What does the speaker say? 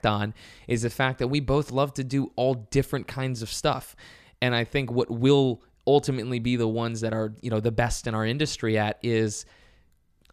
on is the fact that we both love to do all different kinds of stuff. And I think what will ultimately be the ones that are, you know, the best in our industry at is.